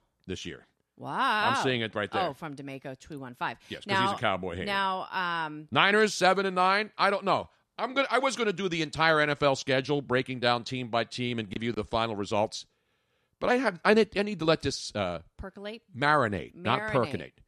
This year. Wow, I'm seeing it right there. Oh, from Jamaica two one five. Yes, because he's a cowboy here. Now, um, Niners seven and nine. I don't know. I'm going I was gonna do the entire NFL schedule, breaking down team by team, and give you the final results. But I have. I need, I need to let this uh, percolate, marinade, marinate, not percolate.